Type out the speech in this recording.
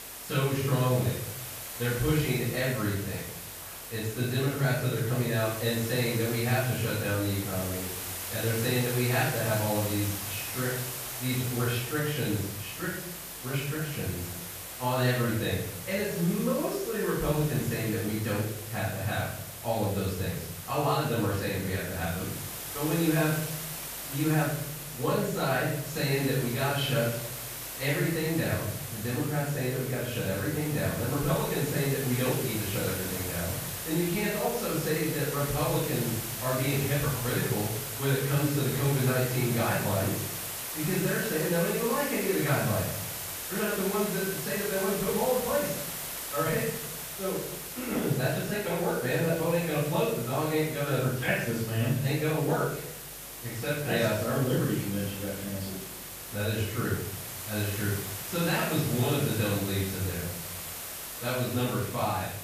so strongly they're pushing everything it's the democrats that are coming out and saying that we have to shut down the economy and they're saying that we have to have all of these strict these restrictions strict restrictions on everything and it's mostly republicans saying that we don't have to have all of those things a lot of them are saying that we have to have them but when you have you have one side saying that we gotta shut everything down, the Democrats saying that we gotta shut everything down, then Republicans saying that we don't need to shut everything down. Then you can't also say that Republicans are being hypocritical when it comes to the COVID-19 guidelines because they're saying they don't even like any of the guidelines. They're not the ones that say that they want to put them all in place. All right. So that just ain't gonna work, man. That boat ain't gonna float. The dog ain't gonna protect us, man. Ain't gonna work except yes yeah. our Liberty convention got cancelled that is true that is true so that was one of the dumb bleeps in there that was number five